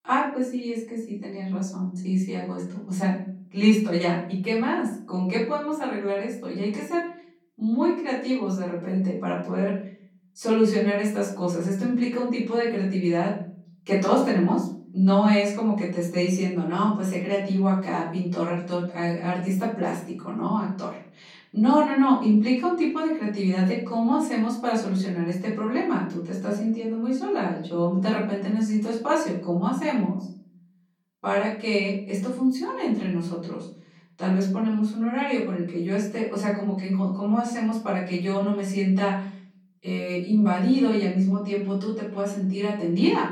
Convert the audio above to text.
ah, pues sí, es que sí, tenías razón. Sí, sí, hago esto. O sea, listo ya. ¿Y qué más? ¿Con qué podemos arreglar esto? Y hay que ser muy creativos de repente para poder solucionar estas cosas. Esto implica un tipo de creatividad que todos tenemos. No es como que te esté diciendo, no, pues sé creativo acá, pintor, artor, artista plástico, ¿no? Actor. No, no, no. Implica un tipo de creatividad de cómo hacemos para solucionar este problema. Tú te estás sintiendo muy sola. Yo de repente necesito espacio. ¿Cómo hacemos para que esto funcione entre nosotros? Tal vez ponemos un horario con el que yo esté, o sea, como que, ¿cómo hacemos para que yo no me sienta eh, invadido y al mismo tiempo tú te puedas sentir atendida?